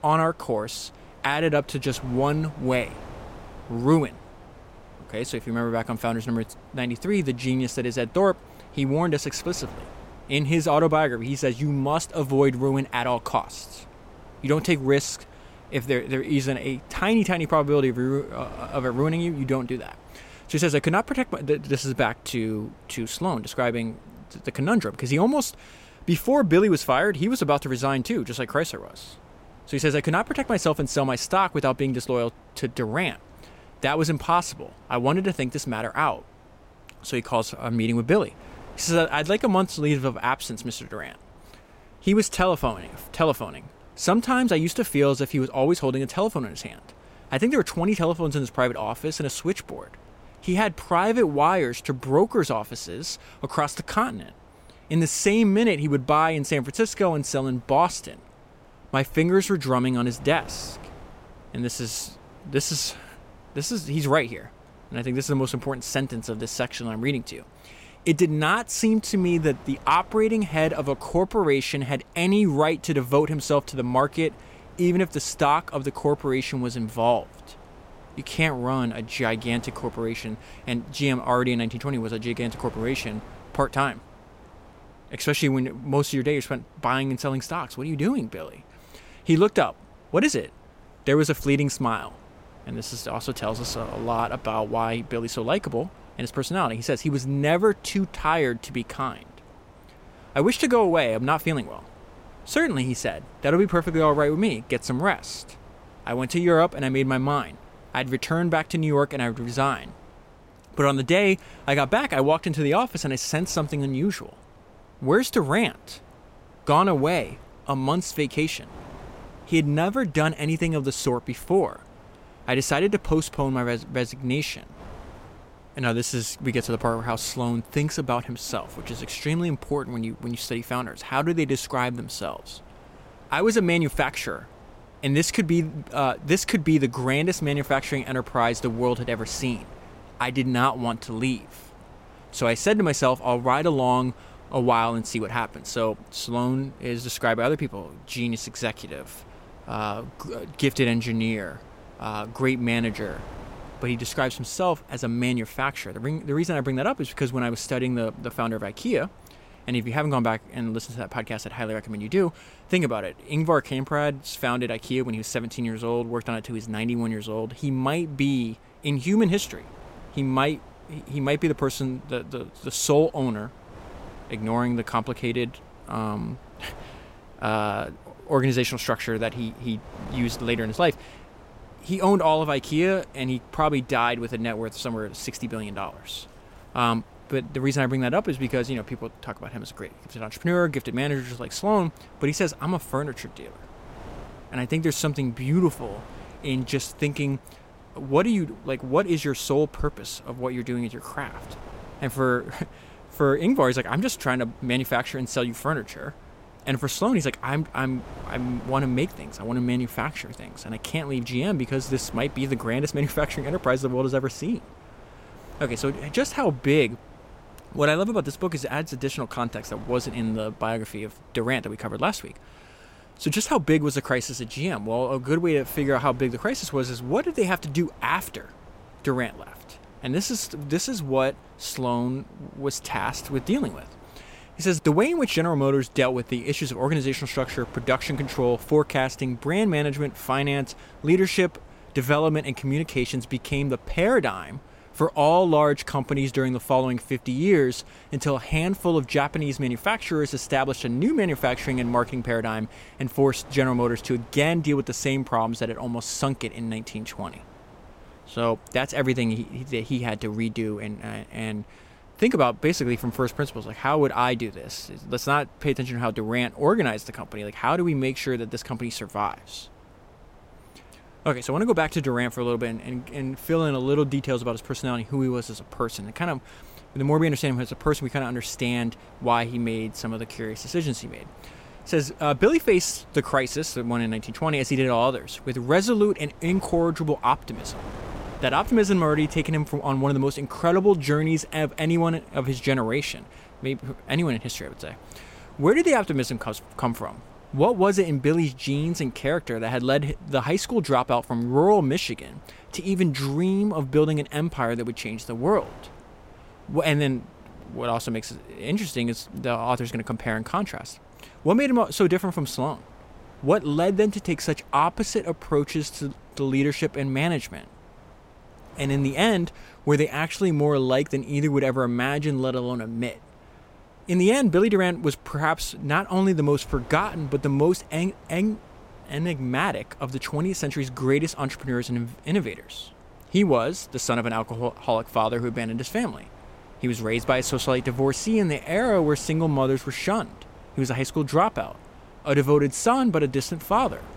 on our course, added up to just one way ruin. Okay. So, if you remember back on Founders Number 93, the genius that is Ed Thorpe, he warned us explicitly. In his autobiography, he says, "You must avoid ruin at all costs. You don't take risk if there there isn't a tiny, tiny probability of uh, of it ruining you. You don't do that." So he says, "I could not protect my." This is back to to Sloan describing the, the conundrum because he almost before Billy was fired, he was about to resign too, just like Chrysler was. So he says, "I could not protect myself and sell my stock without being disloyal to Durant. That was impossible. I wanted to think this matter out." So he calls a meeting with Billy. He said, "I'd like a month's leave of absence, Mr. Durant." He was telephoning. Telephoning. Sometimes I used to feel as if he was always holding a telephone in his hand. I think there were twenty telephones in his private office and a switchboard. He had private wires to brokers' offices across the continent. In the same minute, he would buy in San Francisco and sell in Boston. My fingers were drumming on his desk. And this is this is this is he's right here. And I think this is the most important sentence of this section I'm reading to you. It did not seem to me that the operating head of a corporation had any right to devote himself to the market even if the stock of the corporation was involved. You can't run a gigantic corporation and GM already in 1920 was a gigantic corporation part-time. Especially when most of your day you're spent buying and selling stocks. What are you doing, Billy? He looked up. What is it? There was a fleeting smile. And this is also tells us a lot about why Billy's so likable and his personality. He says he was never too tired to be kind. I wish to go away. I'm not feeling well. Certainly, he said. That'll be perfectly all right with me. Get some rest. I went to Europe and I made my mind. I'd return back to New York and I would resign. But on the day I got back, I walked into the office and I sensed something unusual. Where's Durant? Gone away. A month's vacation. He had never done anything of the sort before. I decided to postpone my res- resignation. And now, this is, we get to the part where how Sloan thinks about himself, which is extremely important when you, when you study founders. How do they describe themselves? I was a manufacturer, and this could, be, uh, this could be the grandest manufacturing enterprise the world had ever seen. I did not want to leave. So I said to myself, I'll ride along a while and see what happens. So Sloan is described by other people genius executive, uh, gifted engineer. Uh, great manager, but he describes himself as a manufacturer. The, ring, the reason I bring that up is because when I was studying the the founder of IKEA, and if you haven't gone back and listened to that podcast, I'd highly recommend you do. Think about it. Ingvar Kamprad founded IKEA when he was seventeen years old. Worked on it till he was ninety one years old. He might be in human history. He might he might be the person the the, the sole owner, ignoring the complicated um, uh, organizational structure that he he used later in his life. He owned all of IKEA, and he probably died with a net worth of somewhere at sixty billion dollars. Um, but the reason I bring that up is because you know people talk about him as a great, gifted entrepreneur, gifted manager, just like Sloan. But he says, "I'm a furniture dealer," and I think there's something beautiful in just thinking, "What do you like? What is your sole purpose of what you're doing as your craft?" And for for Ingvar, he's like, "I'm just trying to manufacture and sell you furniture." And for Sloan, he's like, I'm, i I'm, I'm want to make things. I want to manufacture things, and I can't leave GM because this might be the grandest manufacturing enterprise the world has ever seen. Okay, so just how big? What I love about this book is it adds additional context that wasn't in the biography of Durant that we covered last week. So just how big was the crisis at GM? Well, a good way to figure out how big the crisis was is what did they have to do after Durant left? And this is this is what Sloan was tasked with dealing with. He says the way in which General Motors dealt with the issues of organizational structure, production control, forecasting, brand management, finance, leadership, development, and communications became the paradigm for all large companies during the following fifty years until a handful of Japanese manufacturers established a new manufacturing and marketing paradigm and forced General Motors to again deal with the same problems that had almost sunk it in 1920. So that's everything he, that he had to redo and and. Think about basically from first principles like, how would I do this? Let's not pay attention to how Durant organized the company. Like, how do we make sure that this company survives? Okay, so I want to go back to Durant for a little bit and, and, and fill in a little details about his personality, who he was as a person. And kind of the more we understand him as a person, we kind of understand why he made some of the curious decisions he made. He says, uh, Billy faced the crisis, the one in 1920, as he did all others, with resolute and incorrigible optimism. That optimism already taken him on one of the most incredible journeys of anyone of his generation, maybe anyone in history. I would say, where did the optimism come from? What was it in Billy's genes and character that had led the high school dropout from rural Michigan to even dream of building an empire that would change the world? And then, what also makes it interesting is the author's going to compare and contrast. What made him so different from Sloan? What led them to take such opposite approaches to the leadership and management? And in the end, were they actually more alike than either would ever imagine, let alone admit? In the end, Billy Durant was perhaps not only the most forgotten, but the most en- en- enigmatic of the 20th century's greatest entrepreneurs and inv- innovators. He was the son of an alcoholic father who abandoned his family. He was raised by a socialite divorcee in the era where single mothers were shunned. He was a high school dropout, a devoted son, but a distant father,